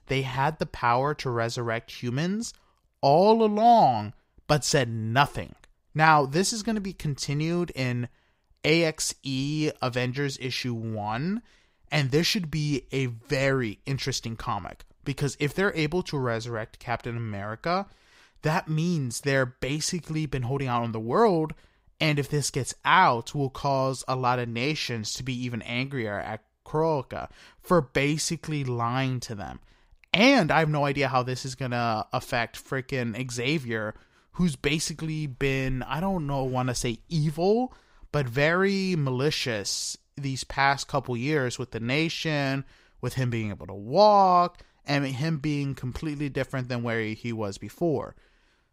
they had the power to resurrect humans all along, but said nothing. Now, this is going to be continued in AXE Avengers Issue 1. And this should be a very interesting comic. Because if they're able to resurrect Captain America, that means they're basically been holding out on the world. And if this gets out, will cause a lot of nations to be even angrier at Kroika for basically lying to them. And I have no idea how this is going to affect freaking Xavier... Who's basically been, I don't know, want to say evil, but very malicious these past couple years with the nation, with him being able to walk, and him being completely different than where he was before.